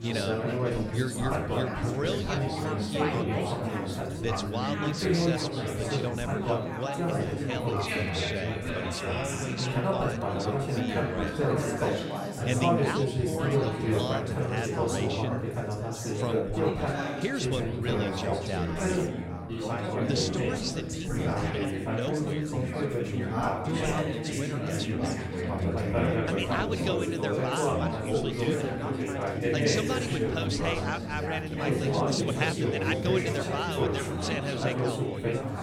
You know, your your, your brilliant, quirky uncle. It's wildly successful, but you don't ever know what in the hell he's going to say. But he's always fun to be around. And the outpouring of love and admiration from here's what really jumped out at me the stories that people out of nowhere threw out on Twitter yesterday. I mean, I would go into their bio, I don't usually do that. Like somebody would post, hey, I, I ran into Mike Leach and this is what happened. Then I'd go into their bio and they're from San Jose, California.